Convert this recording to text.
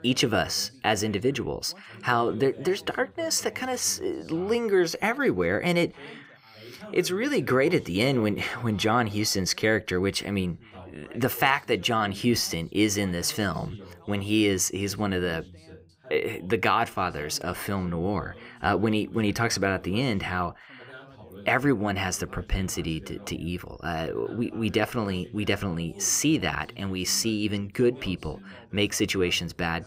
each of us as individuals. How there there's darkness that kind of lingers everywhere, and it it's really great at the end when when John Huston's character, which I mean, the fact that John Huston is in this film when he is he's one of the the Godfathers of film noir uh, when he when he talks about at the end how. Everyone has the propensity to to evil. Uh we, we definitely we definitely see that and we see even good people make situations bad